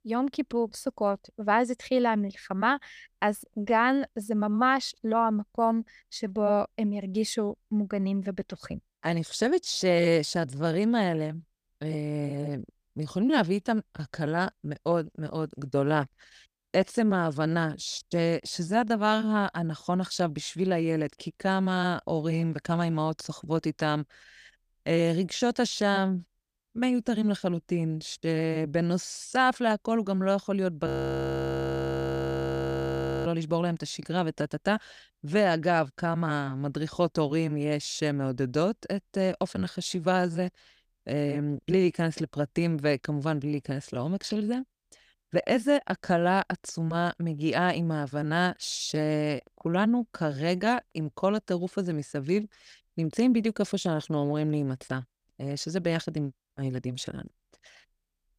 יום כיפור, סוכות, ואז התחילה המלחמה, אז גן זה ממש לא המקום שבו הם ירגישו מוגנים ובטוחים. אני חושבת שהדברים האלה... ויכולים להביא איתם הקלה מאוד מאוד גדולה. עצם ההבנה ש- שזה הדבר הנכון עכשיו בשביל הילד, כי כמה הורים וכמה אימהות סוחבות איתם, רגשות אשם מיותרים לחלוטין, שבנוסף להכל הוא גם לא יכול להיות בגן, ולא לשבור להם את השגרה וטה טה טה. ואגב, כמה מדריכות הורים יש שמעודדות את אופן החשיבה הזה. בלי להיכנס לפרטים וכמובן בלי להיכנס לעומק של זה. ואיזה הקלה עצומה מגיעה עם ההבנה שכולנו כרגע, עם כל הטירוף הזה מסביב, נמצאים בדיוק איפה שאנחנו אמורים להימצא. שזה ביחד עם הילדים שלנו.